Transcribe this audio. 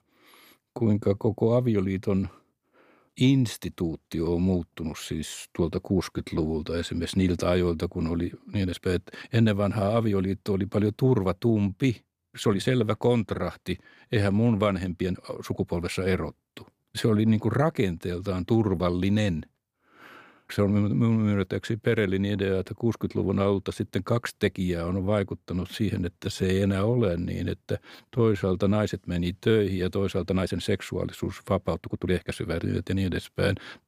kuinka koko avioliiton instituutio on muuttunut siis tuolta 60-luvulta. Esimerkiksi niiltä ajoilta, kun oli niin edespäin, että ennen vanha avioliitto oli paljon turvatumpi. Se oli selvä kontrahti, eihän mun vanhempien sukupolvessa erottu. Se oli niinku rakenteeltaan turvallinen se on minun mielestäni Perelin idea, että 60-luvun alta sitten kaksi tekijää on vaikuttanut siihen, että se ei enää ole niin, että toisaalta naiset meni töihin ja toisaalta naisen seksuaalisuus vapauttui, kun tuli ehkäisyväriöt ja niin edespäin.